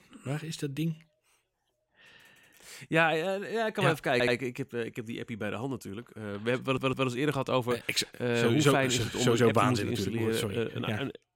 Waar is dat ding? Ja, ja, ja ik kan ja. Maar even kijken. Ik heb, uh, ik heb die appie bij de hand natuurlijk. Uh, we hebben wel eens eerder gehad over. Zo is het natuurlijk. Installeren. Oh, sorry. Uh, nou, Ja. En,